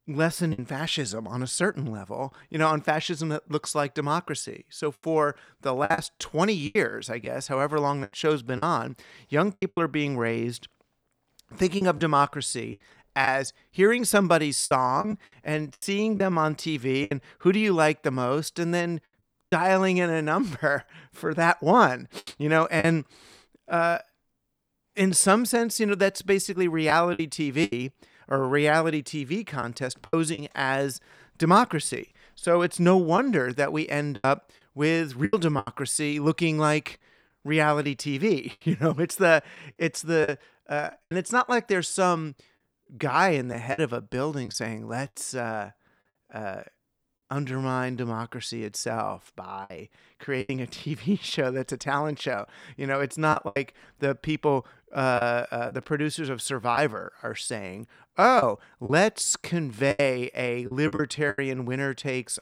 Lesson in fascism on a certain level, you know, on fascism that looks like democracy. So, for the last 20 years, I guess, however long that show's been on, young people are being raised thinking of democracy as hearing somebody's song and seeing them on TV and who do you like the most and then dialing in a number for that one, you know, and uh, in some sense, you know, that's basically reality TV or a reality tv contest posing as democracy so it's no wonder that we end up with real democracy looking like reality tv you know it's the it's the uh, and it's not like there's some guy in the head of a building saying let's uh, uh, undermine democracy itself by creating a tv show that's a talent show you know it's not like the people uh, uh, the producers of Survivor are saying, "Oh, let's convey a libertarian